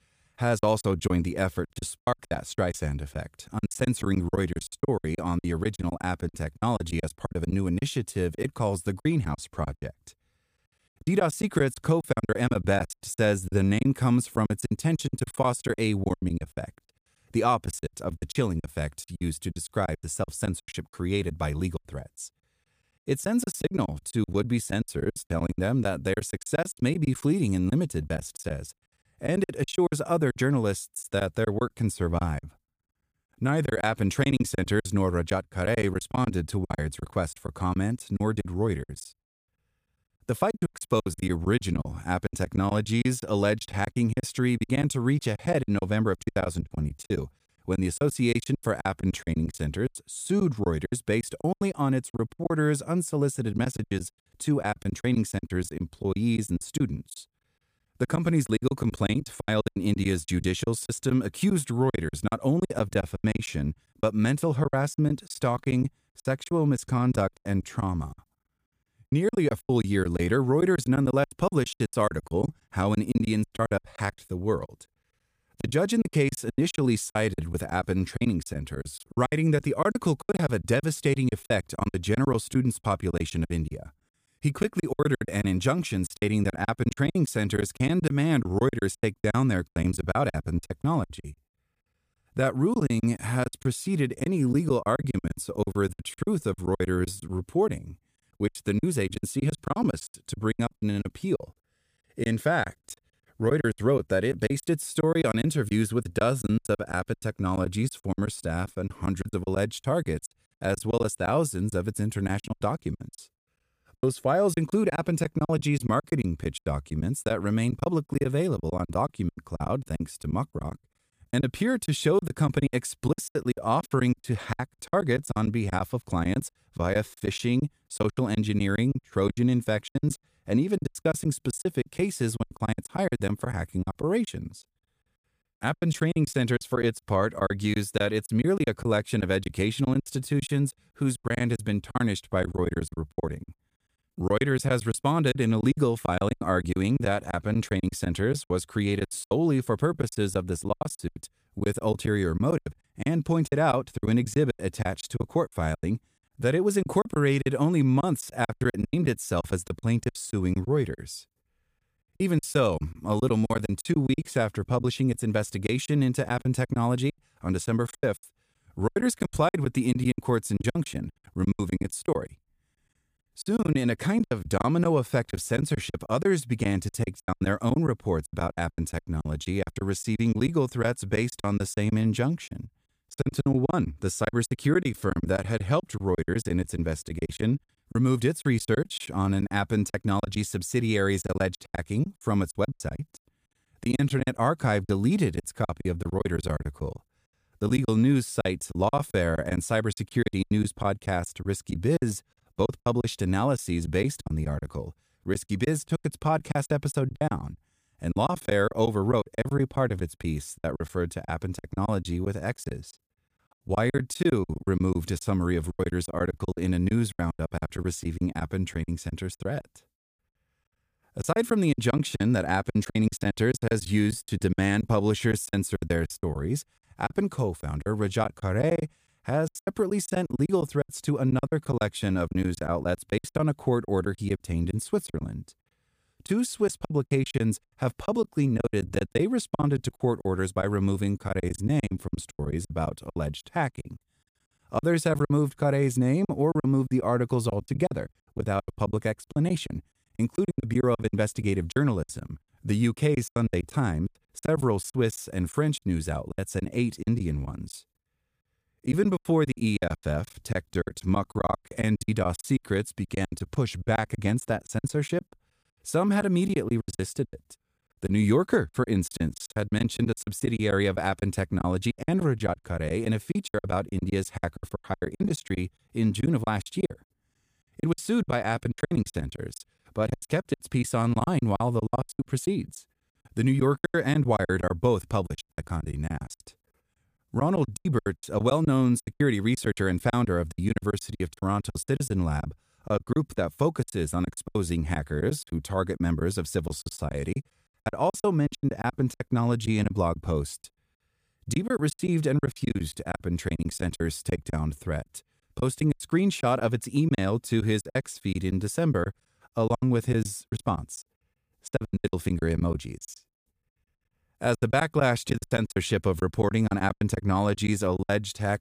has also joined the effort to spark that Streisand effect on censoring Reuters' story on the original app and technology as part of a new initiative it calls the Greenhouse Project. DDoS Secrets co founder Emma Best says the name comes from its intention to foster a warming effect, the opposite of the chilling effect used to describe the self censorship created by legal threats. It sends a signal to would be censors telling them that their success may be fleeting and limited, Best says, and it assures other journalists that their work can survive. Neither App and Training Centers nor Rajat Kare responded to Wired's request for comment, nor did Reuters. The fight to expose the original Appen Technologies alleged hacking history began to reach a head in November of 2022 when the Association for Appen Training Centers sued Reuters based only on its reporters unsolicited messages to Appen Training Centers employees and students. The company's legal complaint filed in India's judicial system accused Reuters not only of defamation but mental harassment, stalking, sexual misconduct and trauma nearly a full year later reuters nonetheless published its article how an indian startup hacked the world the judge in the case initially sided with appen training centers writing that the article could have a devastating effect on the general student's population of india he quickly ordered an injunction stating that appen training centers can demand reuters take down their claims about appen technology that ruling has preceded any legal arguments over the truth of reuters reporting which the news agency has promised to bring up in an appeal. In fact, Reuters wrote that it based its story on interviews with dozens of Appen Technologies' former staff and hundreds of alleged targets, as well as thousands of its international documents. Those files include Appen Technologies' marketing pitch documents that remain publicly available on Document Cloud thanks to MuckRock. And appear to show the company explicitly offering to hack targets on behalf of clients via phishing, social engineering, Trojan infections, and even discussing specific cases when clients hired them for hacking operations. Appen Training Centers, for its part, argues that it's merely a collection of educational institutions whose brand has been tarnished by Reuters reporting. Reuters has responded in a legal filing arguing that Appen Training Centers was created solely for purposes of this lawsuit with ulterior motive and pointed out through an exhibit attached to a court filing that it was incorporated only months after it named itself as the plaintiff suing Reuters. Even so, a little more than two weeks after publishing its investigation into Appen technology on December 5th, Reuters complied with the Indian court's injunction, removing its story. Soon in a kind of domino effect of censorship others began to take down their own reports about Appen Technology after receiving legal threats based on the same injunction. Sentinel 1, the cybersecurity firm that had helped Reuters in its investigation, removed its research on an Appen Technology subsidiary's alleged hacking from its website. The Internet Archive deleted its copy of the Reuters article. The legal news site Lawfare and cybersecurity news podcast Risky Biz both published analyses based on the article risky biz took its podcast episode down and lawfare overwrote every part of its piece that referred to appen technology with x's wired too removed a summary of reuter's article in a news roundup after receiving appen training centers threat aside from the injunction that appen training centers has used to demand publishers censor their stories appen co-founder rajat kare has separately sent legal threats to another collection of news outlets based on a court order he obtained in Switzerland. Two Swiss publications have publicly noted that they responded to court orders by removing Carre's name from stories about alleged hacking. Others have removed Carre's name or removed the articles altogether, without a public explanation, including the Bureau of Investigative Journalism, the UK's Sunday Times, several Swiss and French news outlets, and eight Indian ones. Even before the EFF, TechDirt, MuckRock, and DDoS Secrets began to push back against that censorship, some had immediately resisted it. The New Yorker, for instance, had mentioned a subsidiary of Appen Technology and Rajat Kare in a feature about India's Hacker for Hire industry in June of last year. It was sued by Appen Training Centers, but has kept its piece online while the lawsuit proceeds. The New Yorker and Wired are both published by Conde Nast. Ronald Deibert, a well-known security researcher and founder of the University of Toronto Citizen Lab, a group that focuses on exposing hackers who target members of civil society, had also mentioned Appen technology in a blog post. Deibert received and refused Appen Training Center's takedown threat, posting a screenshot of its email to his ex feed in December along with his response: 7 middle finger emojis. As the backlash to the censorship of reporting on Appen Technologies' alleged